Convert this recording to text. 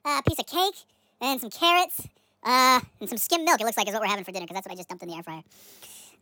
a piece of cake and some carrots uh, and some skim milk it looks like is what we're having for dinner because that's what i just dumped in the air fryer